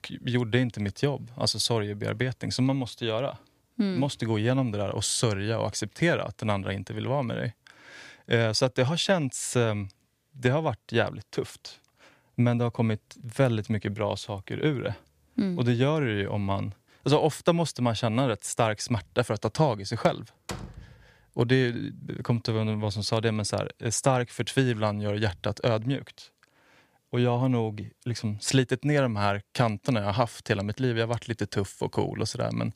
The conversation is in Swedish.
gjorde inte mitt jobb, alltså sorgebearbetning, som man måste göra. Mm. måste gå igenom det, där och sörja och acceptera att den andra inte vill vara med dig. Eh, så att det har känts... Eh, det har varit jävligt tufft. Men det har kommit väldigt mycket bra saker ur det. Mm. Och det, gör det ju om man, gör alltså Ofta måste man känna rätt stark smärta för att ta tag i sig själv. Och det jag kommer inte ihåg vad som sa det, men så här, stark förtvivlan gör hjärtat ödmjukt. Och Jag har nog liksom slitit ner de här kanterna jag har haft hela mitt liv. Jag har varit lite tuff och cool. och sådär